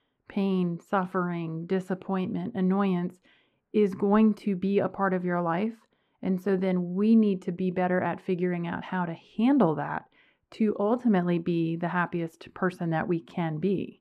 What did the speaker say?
Pain, suffering, disappointment, annoyance is going to be a part of your life. And so then we need to be better at figuring out how to handle that to ultimately be the happiest person that we can be.